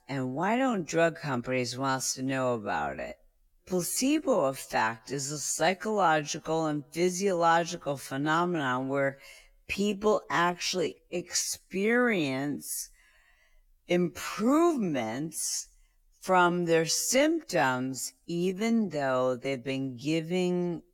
and why don't drug companies want us to know about it? Placebo effect is a psychological and physiological phenomenon where people actually experience improvements from their symptoms, even though they've been giving